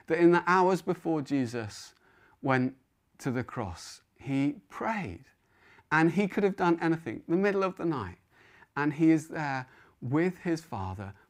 that in the hours before Jesus went to the cross, he prayed and he could have done anything. The middle of the night, and he is there with his father